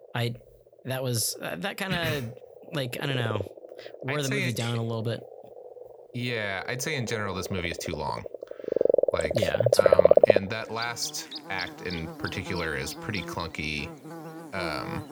I that was that kind of like I don't know wore I'd the movie I'd down ch- a little bit. Yeah, I'd say in general this movie is too long. Like, yeah, it's very um, long. and that last act in particular is pretty clunky, um,